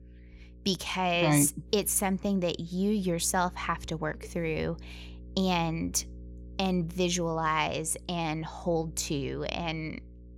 because right. it's something that you yourself have to work through. And and visualize and hold to and